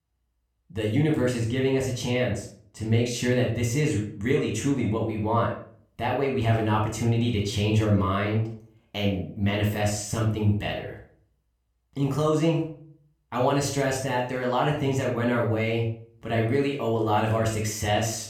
the universe is giving us a chance to make sure that this is really truly what we want that way we have an opportunity to change our mind and manifest something better in closing i want to stress that there are a lot of things that went our way but i really owe a lot of our success